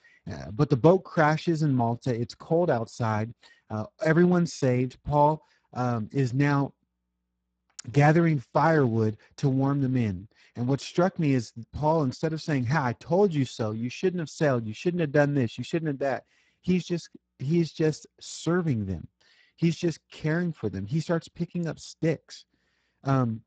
Uh, but the boat crashes in Malta. It's cold outside. Uh, everyone's saved. Paul um, is now gathering firewood to warm them in. And what struck me is that Paul, instead of saying, Hi, I told you so. You shouldn't have sailed. You shouldn't have done this. You shouldn't have that. He's just he's just serving them he's just caring for them he starts picking up sticks um